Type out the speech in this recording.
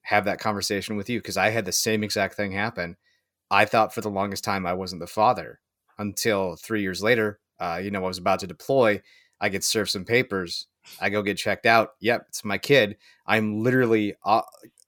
have that conversation with you because i had the same exact thing happen i thought for the longest time i wasn't the father until three years later uh, you know i was about to deploy i could served some papers I go get checked out yep it's my kid I'm literally